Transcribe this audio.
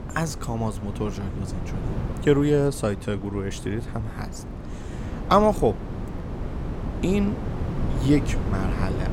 از کاماز موتور جایگزین شده که روی سایت گروه اشتریت هم هست اما خب این یک مرحله